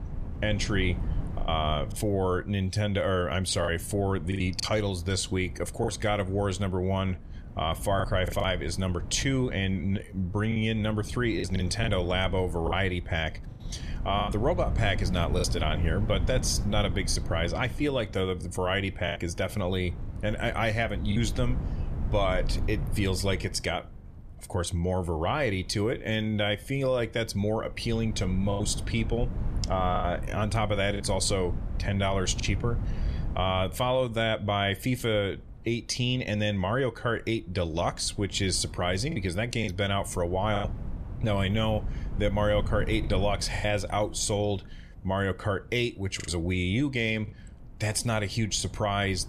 entry uh, for nintendo or i'm sorry for the titles this week of course god of war is number one uh, Far Cry 5 is number two, and n- bringing in number three is Nintendo Labo Variety Pack. Uh, the Robot Pack is not listed on here, but that's not a big surprise. I feel like the, the Variety Pack is definitely, and I, I haven't used them, but it feels like it's got, of course, more variety to it, and I feel like that's more appealing to most people. Uh, on top of that, it's also $10 cheaper. Uh, followed that by FIFA. 18 and then mario kart 8 deluxe which is surprising because that game's been out for a while now i know that mario kart 8 deluxe has outsold mario kart 8 which was a wii u game that's not a huge surprise